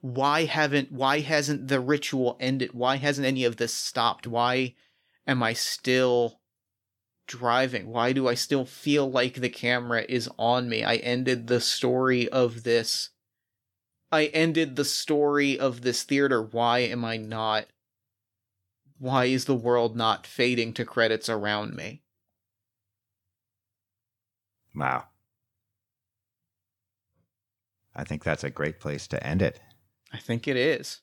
Why haven't, why hasn't the ritual ended? Why hasn't any of this stopped? Why am I still driving? Why do I still feel like the camera is on me? I ended the story of this. I ended the story of this theater. Why am I not? Why is the world not fading to credits around me? Wow. I think that's a great place to end it. I think it is.